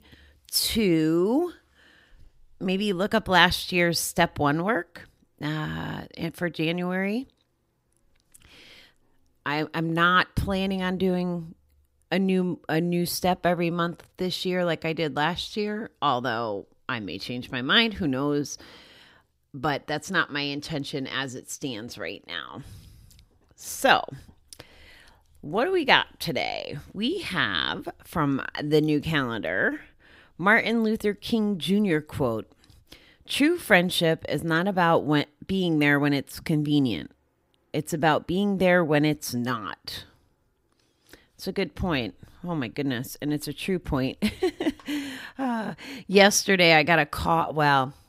to. Maybe look up last year's step one work uh, for January. I, I'm not planning on doing a new a new step every month this year like I did last year, although I may change my mind. who knows, but that's not my intention as it stands right now. So, what do we got today? We have from the new calendar. Martin Luther King Jr. quote: "True friendship is not about when, being there when it's convenient; it's about being there when it's not." It's a good point. Oh my goodness! And it's a true point. uh, yesterday, I got a call. Well,